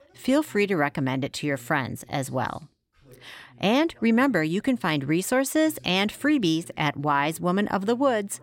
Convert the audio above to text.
feel free to recommend it to your friends as well. And remember, you can find resources and freebies at